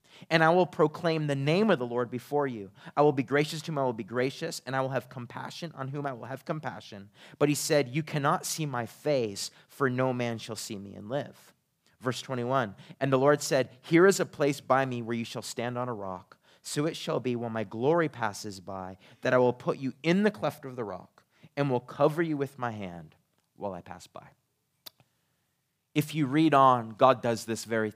And I will proclaim the name of the Lord before you. I will be gracious to whom I will be gracious, and I will have compassion on whom I will have compassion. But he said, You cannot see my face, for no man shall see me and live. Verse 21 And the Lord said, Here is a place by me where you shall stand on a rock. So it shall be when my glory passes by, that I will put you in the cleft of the rock, and will cover you with my hand while I pass by. If you read on, God does this very